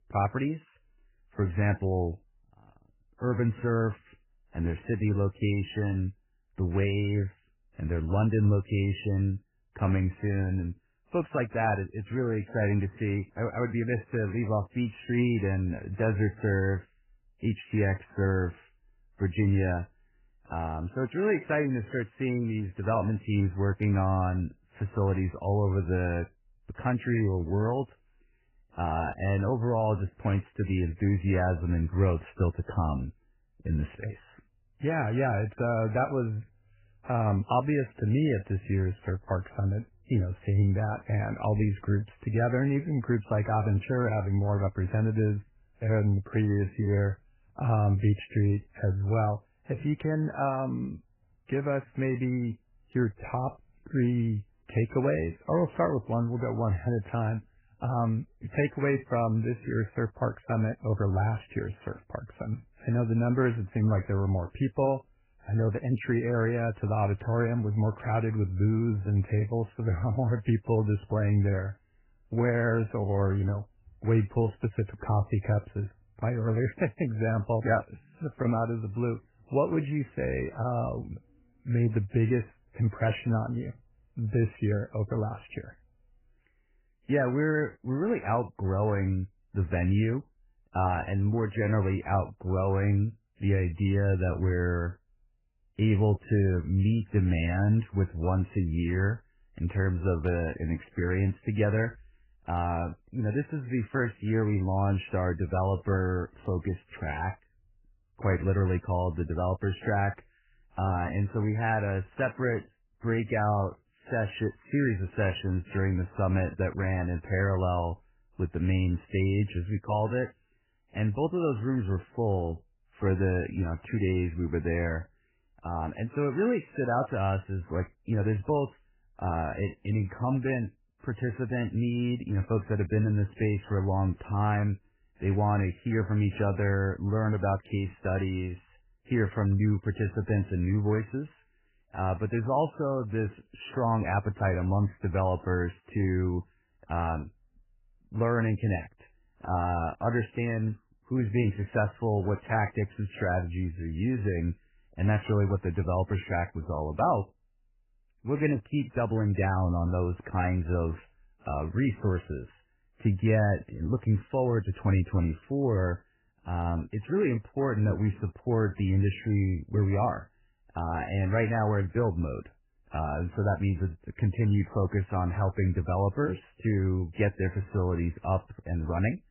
properties. For example, uh, Urban Surf and their Sydney location, The Wave and their London location. Coming soon, and folks like that. It's really exciting to see. I, I would be amiss to leave off Beach Street and Desert Surf, HTX Surf, Virginia. Um, so it's really exciting to start seeing these development teams working on facilities all over the the country or world, uh, and overall just points to the enthusiasm and growth still to come in the space. Yeah, yeah, it's uh, that was. Um, obvious to me at this year's Surf Park Summit, you know, seeing that and all these groups together, and even groups like Aventure having more representatives there than the previous year, um, Beach Street as well. If you can um, give us maybe your top three takeaways, or we'll start with one, we'll go one at a time. Um, Takeaway from this year's Surf Park Summit over last year's Surf Park Summit. I know the numbers, it seemed like there were more people. I know the entry area to the auditorium was more crowded with booths than tables, so there are more people displaying their wares, or you know, Wade pool specific coffee cups. Is my earlier example? Yeah. from out of the blue, what would you say uh, made the biggest impression on you this year over last year? Yeah, we're we're really outgrowing the venue, uh, and more generally, outgrowing the idea that we're able to meet demand with once a year in terms of a, an experience together uh, you know this was the first year we launched our developer focused track quite literally called the developers track uh, and so we had a separate breakout session series of sessions during the summit that ran in parallel with the main stage as we called it and both of those rooms were full for the you know two days we were there um, and so it really stood out to us as like you know there's both uh, it, an incumbent participant need you know folks that have been in this space for a long time they want to hear from each other learn about case studies hear from new participants and new voices uh, but there's also this strong appetite amongst developers to um, learn and connect uh, understand who's being successful what tactics and strategies they're using and that's really what the developers track was all about we're going to keep doubling down on those kinds of uh, resources to get looking forward to 2024 um, it's really important that we support the industry where we are uh, and right now we're in build mode uh, and so that means a continued focus on helping developers to get their facilities up and running